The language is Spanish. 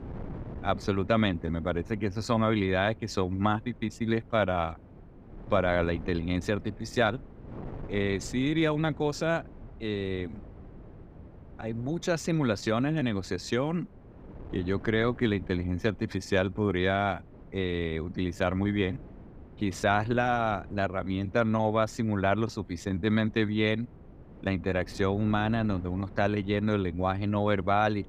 absolutamente, me parece que esas son habilidades que son más difíciles para, para la inteligencia artificial. Eh, sí diría una cosa, eh, hay muchas simulaciones de negociación que yo creo que la inteligencia artificial podría eh, utilizar muy bien. Quizás la, la herramienta no va a simular lo suficientemente bien la interacción humana donde uno está leyendo el lenguaje no verbal y